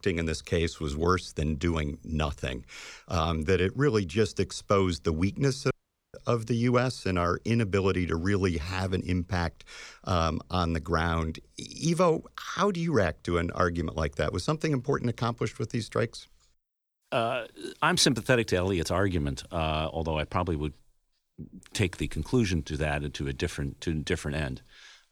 in this case was worse than doing nothing; um, that it really just exposed the weakness of of the U.S. and our inability to really have an impact um, on the ground. Evo, how do you react to an argument like that? Was something important accomplished with these strikes? Uh, I'm sympathetic to Elliot's argument, uh, although I probably would. Take the conclusion to that and to a different to a different end.